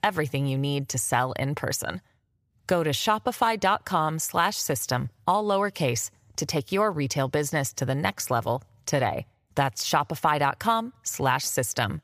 everything you need to sell in person. Go to shopify.com/system all lowercase to take your retail business to the next level today. That's shopify.com/system.